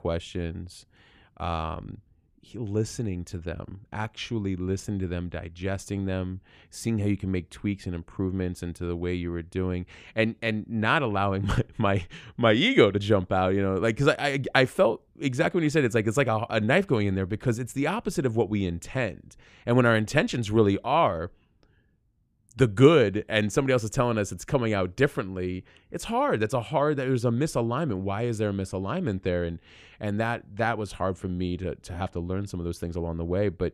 Um, listening to them actually listen to them digesting them seeing how you can make tweaks and improvements into the way you were doing and and not allowing my my my ego to jump out you know like because I, I i felt exactly when you said it's like it's like a, a knife going in there because it's the opposite of what we intend and when our intentions really are the good and somebody else is telling us it's coming out differently. It's hard. That's a hard. There's a misalignment. Why is there a misalignment there? And and that that was hard for me to to have to learn some of those things along the way. But